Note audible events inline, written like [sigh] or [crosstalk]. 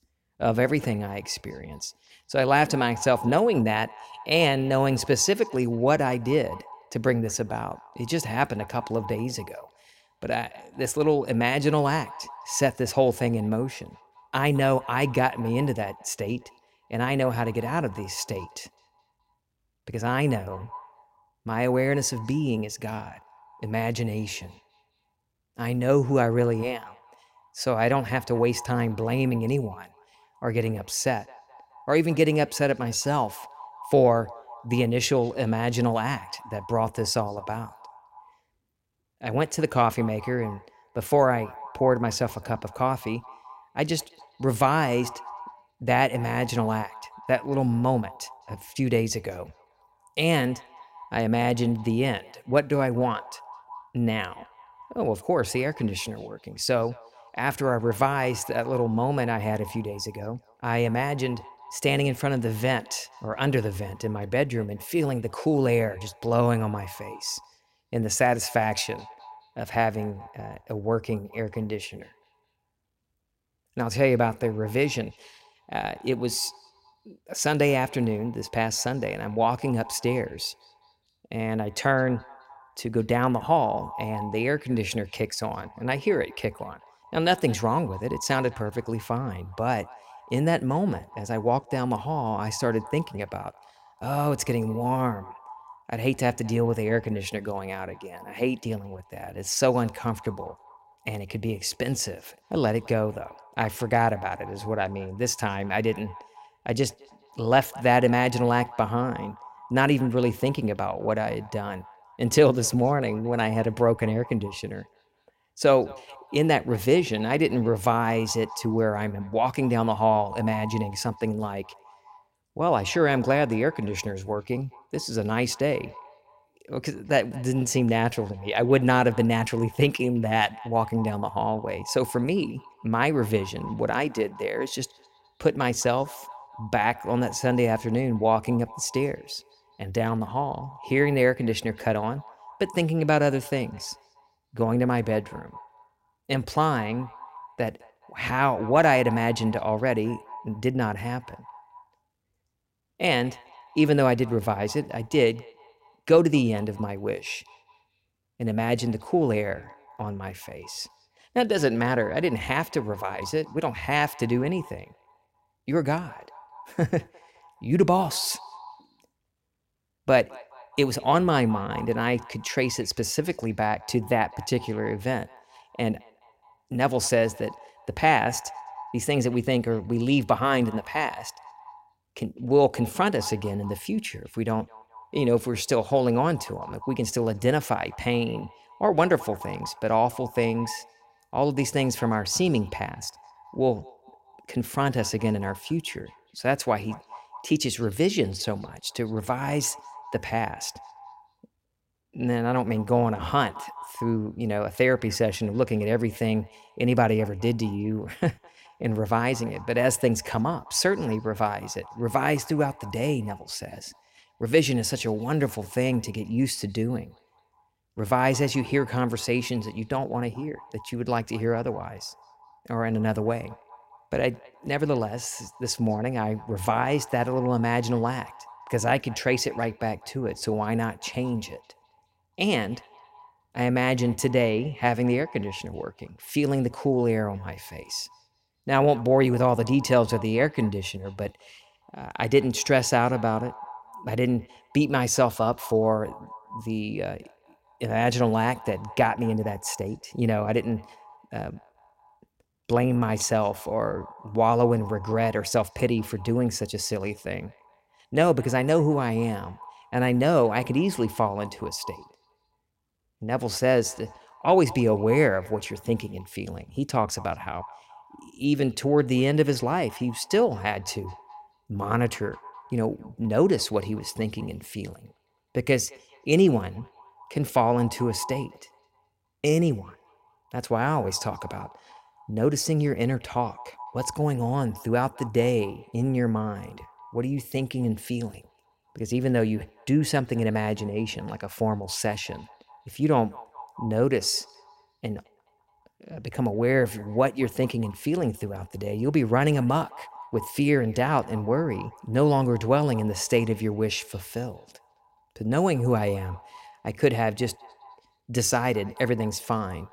of everything i experience so i laugh to myself knowing that and knowing specifically what i did to bring this about it just happened a couple of days ago but I, this little imaginal act set this whole thing in motion i know i got me into that state and i know how to get out of this state because i know my awareness of being is god Imagination. I know who I really am, so I don't have to waste time blaming anyone or getting upset or even getting upset at myself for the initial imaginal act that brought this all about. I went to the coffee maker and before I poured myself a cup of coffee, I just revised that imaginal act, that little moment a few days ago. And I imagined the end. What do I want? Now, oh, of course, the air conditioner working. So, after I revised that little moment I had a few days ago, I imagined standing in front of the vent or under the vent in my bedroom and feeling the cool air just blowing on my face, in the satisfaction of having uh, a working air conditioner. And I'll tell you about the revision. Uh, it was a Sunday afternoon this past Sunday, and I'm walking upstairs, and I turn. To go down the hall and the air conditioner kicks on and I hear it kick on. Now, nothing's wrong with it. It sounded perfectly fine. But in that moment, as I walked down the hall, I started thinking about, oh, it's getting warm. I'd hate to have to deal with the air conditioner going out again. I hate dealing with that. It's so uncomfortable and it could be expensive. I let it go though. I forgot about it, is what I mean. This time I didn't, I just left that imaginal act behind, not even really thinking about what I had done until this morning when i had a broken air conditioner. so in that revision i didn't revise it to where i'm walking down the hall imagining something like well i sure am glad the air conditioner is working. this is a nice day. because that didn't seem natural to me. i would not have been naturally thinking that walking down the hallway. so for me, my revision what i did there is just put myself back on that sunday afternoon walking up the stairs and down the hall, hearing the air conditioner cut on, but thinking about other things, going to my bedroom, implying that how what i had imagined already did not happen. and even though i did revise it, i did go to the end of my wish and imagine the cool air on my face. that doesn't matter. i didn't have to revise it. we don't have to do anything. you're god. [laughs] you're the boss. But it was on my mind, and I could trace it specifically back to that particular event. And Neville says that the past, these things that we think are we leave behind in the past, can, will confront us again in the future if we don't, you know, if we're still holding on to them. If we can still identify pain or wonderful things, but awful things, all of these things from our seeming past will confront us again in our future. So that's why he teaches revision so much to revise the past and then i don't mean going a hunt through you know a therapy session looking at everything anybody ever did to you [laughs] and revising it but as things come up certainly revise it revise throughout the day neville says revision is such a wonderful thing to get used to doing revise as you hear conversations that you don't want to hear that you would like to hear otherwise or in another way but i nevertheless this morning i revised that little imaginal act because I could trace it right back to it, so why not change it? And I imagine today having the air conditioner working, feeling the cool air on my face. Now I won't bore you with all the details of the air conditioner, but uh, I didn't stress out about it. I didn't beat myself up for the uh, imaginal lack that got me into that state. You know, I didn't uh, blame myself or wallow in regret or self-pity for doing such a silly thing no because i know who i am and i know i could easily fall into a state neville says that always be aware of what you're thinking and feeling he talks about how even toward the end of his life he still had to monitor you know notice what he was thinking and feeling because anyone can fall into a state anyone that's why i always talk about noticing your inner talk what's going on throughout the day in your mind what are you thinking and feeling because even though you do something in imagination like a formal session if you don't notice and become aware of what you're thinking and feeling throughout the day you'll be running amuck with fear and doubt and worry no longer dwelling in the state of your wish fulfilled. but knowing who i am i could have just decided everything's fine